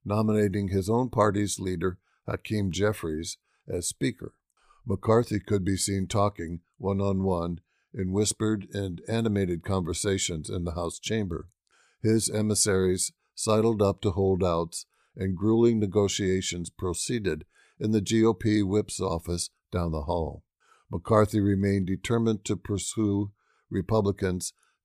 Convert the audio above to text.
nominating his own party's leader, Hakeem Jeffries, as Speaker. McCarthy could be seen talking one on one. In whispered and animated conversations in the House chamber. His emissaries sidled up to holdouts, and grueling negotiations proceeded in the GOP whip's office down the hall. McCarthy remained determined to pursue Republicans